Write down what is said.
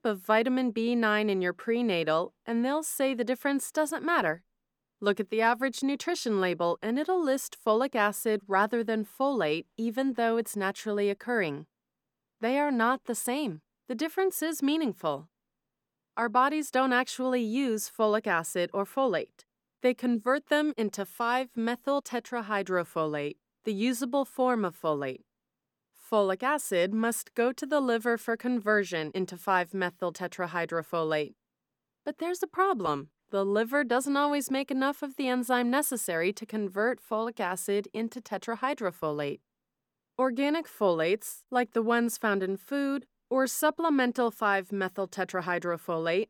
of vitamin B9 in your prenatal, and they'll say the difference doesn't matter. Look at the average nutrition label, and it'll list folic acid rather than folate, even though it's naturally occurring. They are not the same. The difference is meaningful. Our bodies don't actually use folic acid or folate. They convert them into 5-methyl tetrahydrofolate, the usable form of folate. Folic acid must go to the liver for conversion into 5-methyl tetrahydrofolate. But there's a problem: the liver doesn't always make enough of the enzyme necessary to convert folic acid into tetrahydrofolate. Organic folates, like the ones found in food, or supplemental 5-methyl